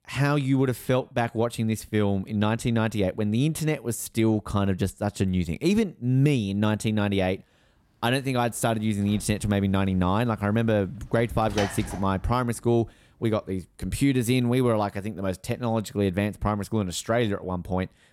how you would have felt back watching this film in 1998 when the internet was still kind of just such a new thing. Even me in 1998, I don't think I'd started using the internet until maybe 99. Like, I remember grade five, grade six at my primary school, we got these computers in. We were like, I think, the most technologically advanced primary school in Australia at one point.